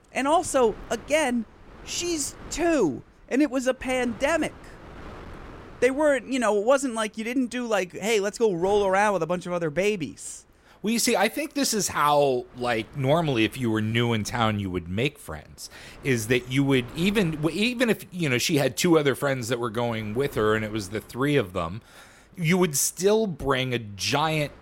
and also, again, she's two and it was a pandemic they weren't you know it wasn't like you didn't do like hey let's go roll around with a bunch of other babies well you see i think this is how like normally if you were new in town you would make friends is that you would even even if you know she had two other friends that were going with her and it was the three of them you would still bring a giant